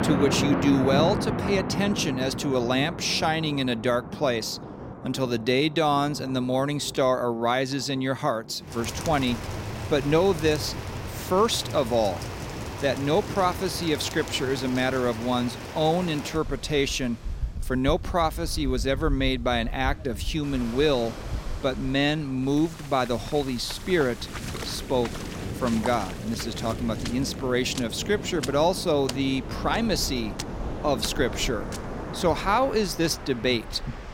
to which you do well to pay attention as to a lamp shining in a dark place until the day dawns and the morning star arises in your hearts verse 20 but know this first of all that no prophecy of scripture is a matter of one's own interpretation for no prophecy was ever made by an act of human will but men moved by the Holy Spirit spoke from God. And this is talking about the inspiration of Scripture, but also the primacy of Scripture. So, how is this debate,